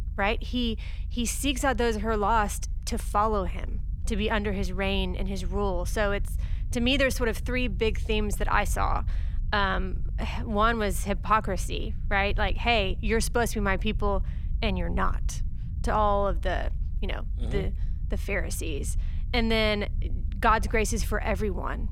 right he he seeks out those who are lost to follow him to be under his reign and his rule so it's to me there's sort of three big themes that i saw um, one was hypocrisy right like hey you're supposed to be my people and you're not to all of the you know mm-hmm. the the pharisees and then god's grace is for everyone